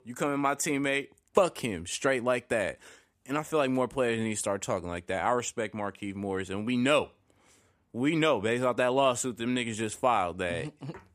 you come in my teammate, fuck him. Straight like that. And I feel like more players need to start talking like that. I respect Marquise Morris, and we know. We know, based off that lawsuit them niggas just filed, that